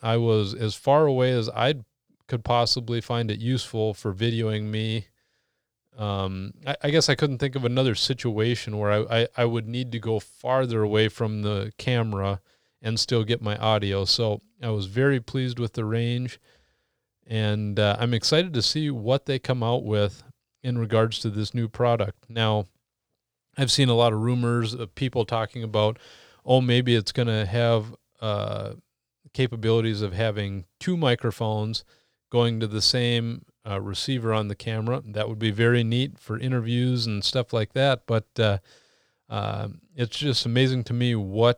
I was as far away as I could possibly find it useful for videoing me. Um, I, I guess I couldn't think of another situation where I, I, I would need to go farther away from the camera and still get my audio. So I was very pleased with the range. And uh, I'm excited to see what they come out with in regards to this new product. Now, I've seen a lot of rumors of people talking about oh, maybe it's going to have uh, capabilities of having two microphones going to the same. Uh, receiver on the camera. That would be very neat for interviews and stuff like that, but uh, uh, it's just amazing to me